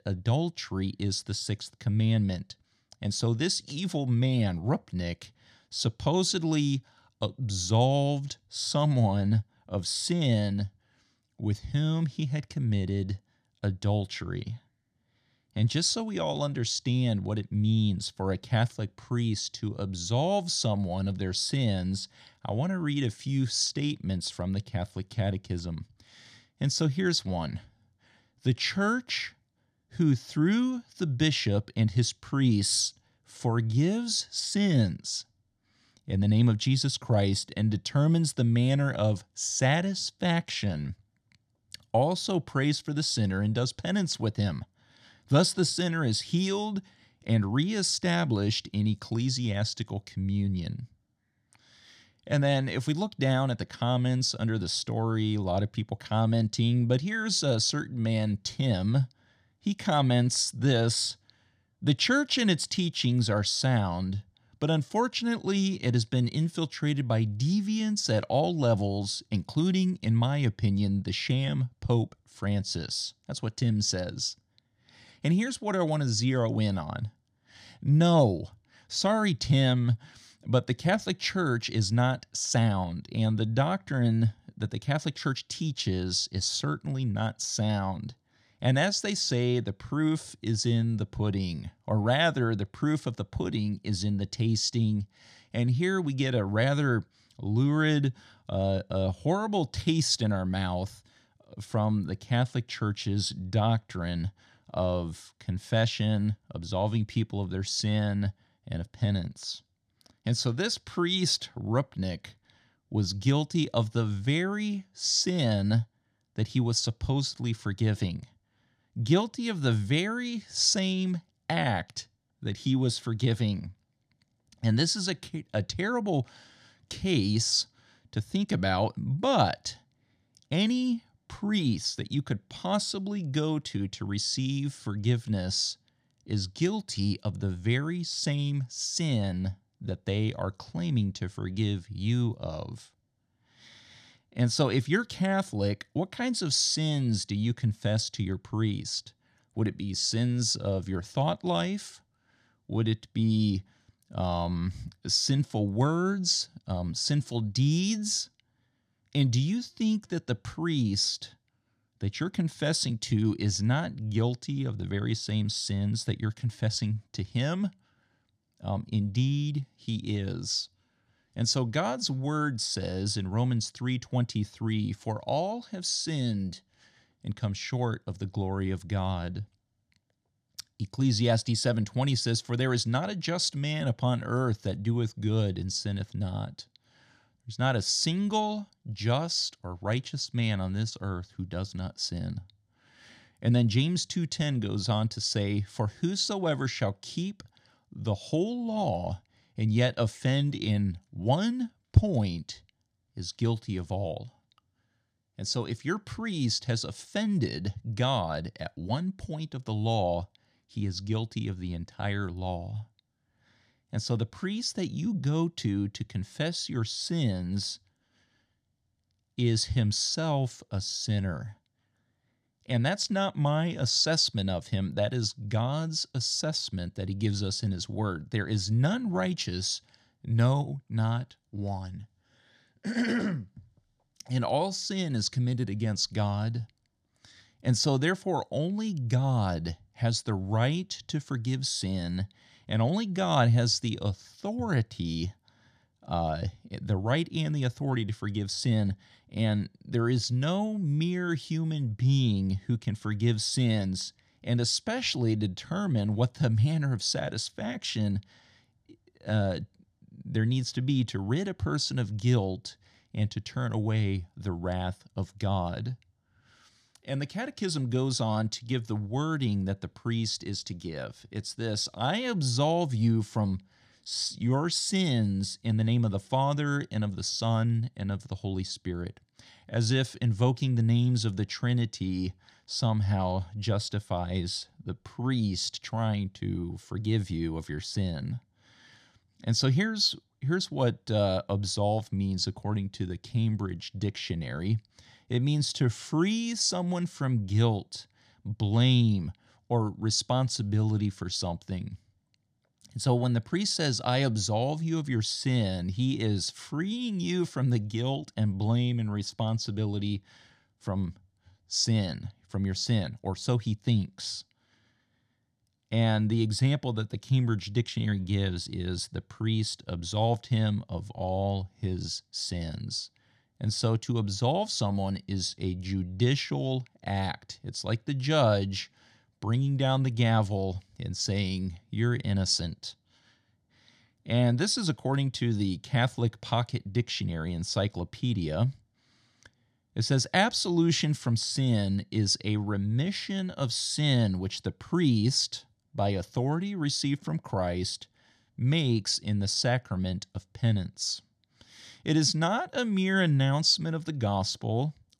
adultery is the sixth commandment. And so this evil man, Rupnik, supposedly. Absolved someone of sin with whom he had committed adultery. And just so we all understand what it means for a Catholic priest to absolve someone of their sins, I want to read a few statements from the Catholic Catechism. And so here's one The church who through the bishop and his priests forgives sins. In the name of Jesus Christ and determines the manner of satisfaction, also prays for the sinner and does penance with him. Thus, the sinner is healed and reestablished in ecclesiastical communion. And then, if we look down at the comments under the story, a lot of people commenting, but here's a certain man, Tim. He comments this The church and its teachings are sound. But unfortunately, it has been infiltrated by deviants at all levels, including, in my opinion, the sham Pope Francis. That's what Tim says. And here's what I want to zero in on No, sorry, Tim, but the Catholic Church is not sound, and the doctrine that the Catholic Church teaches is certainly not sound. And as they say, the proof is in the pudding, or rather, the proof of the pudding is in the tasting. And here we get a rather lurid, uh, a horrible taste in our mouth from the Catholic Church's doctrine of confession, absolving people of their sin, and of penance. And so this priest, Rupnik, was guilty of the very sin that he was supposedly forgiving. Guilty of the very same act that he was forgiving. And this is a, a terrible case to think about, but any priest that you could possibly go to to receive forgiveness is guilty of the very same sin that they are claiming to forgive you of. And so, if you're Catholic, what kinds of sins do you confess to your priest? Would it be sins of your thought life? Would it be um, sinful words, um, sinful deeds? And do you think that the priest that you're confessing to is not guilty of the very same sins that you're confessing to him? Um, indeed, he is. And so God's word says in Romans 3:23 for all have sinned and come short of the glory of God Ecclesiastes 7:20 says for there is not a just man upon earth that doeth good and sinneth not There's not a single just or righteous man on this earth who does not sin And then James 2:10 goes on to say for whosoever shall keep the whole law and yet, offend in one point is guilty of all. And so, if your priest has offended God at one point of the law, he is guilty of the entire law. And so, the priest that you go to to confess your sins is himself a sinner. And that's not my assessment of him. That is God's assessment that he gives us in his word. There is none righteous, no, not one. and all sin is committed against God. And so, therefore, only God has the right to forgive sin, and only God has the authority. Uh, the right and the authority to forgive sin and there is no mere human being who can forgive sins and especially determine what the manner of satisfaction uh, there needs to be to rid a person of guilt and to turn away the wrath of god. and the catechism goes on to give the wording that the priest is to give it's this i absolve you from your sins in the name of the father and of the son and of the holy spirit as if invoking the names of the trinity somehow justifies the priest trying to forgive you of your sin and so here's here's what uh, absolve means according to the cambridge dictionary it means to free someone from guilt blame or responsibility for something and so when the priest says, I absolve you of your sin, he is freeing you from the guilt and blame and responsibility from sin, from your sin, or so he thinks. And the example that the Cambridge Dictionary gives is the priest absolved him of all his sins. And so to absolve someone is a judicial act, it's like the judge. Bringing down the gavel and saying, You're innocent. And this is according to the Catholic Pocket Dictionary Encyclopedia. It says, Absolution from sin is a remission of sin which the priest, by authority received from Christ, makes in the sacrament of penance. It is not a mere announcement of the gospel